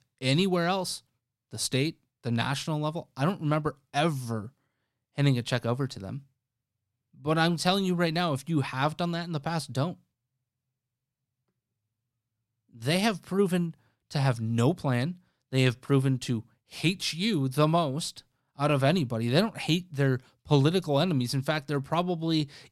anywhere else, the state, the national level, I don't remember ever handing a check over to them. But I'm telling you right now, if you have done that in the past, don't. They have proven to have no plan. They have proven to hate you the most out of anybody. They don't hate their political enemies. In fact, they're probably